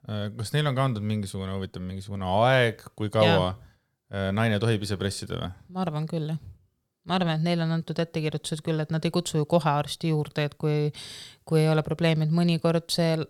kas neile on ka antud mingisugune huvitav , mingisugune aeg , kui kaua ja. naine tohib ise pressida või ? ma arvan küll jah , ma arvan , et neile on antud ettekirjutused küll , et nad ei kutsu ju kohe arsti juurde , et kui , kui ei ole probleemid , mõnikord see